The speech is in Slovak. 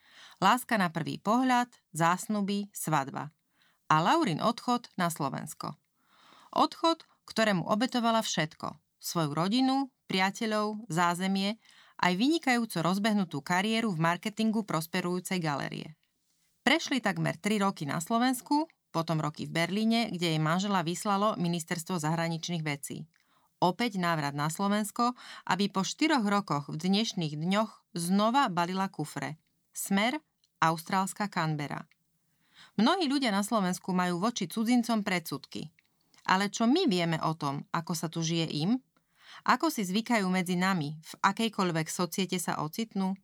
Láska na prvý pohľad zásnuby svadba. A Laurin odchod na Slovensko. Odchod, ktorému obetovala všetko svoju rodinu, priateľov, zázemie. Aj vynikajúco rozbehnutú kariéru v marketingu prosperujúcej galérie. Prešli takmer 3 roky na Slovensku, potom roky v Berlíne, kde jej manžela vyslalo Ministerstvo zahraničných vecí. Opäť návrat na Slovensko, aby po 4 rokoch v dnešných dňoch znova balila kufre. Smer: Austrálska Canberra. Mnohí ľudia na Slovensku majú voči cudzincom predsudky, ale čo my vieme o tom, ako sa tu žije im? ako si zvykajú medzi nami, v akejkoľvek societe sa ocitnú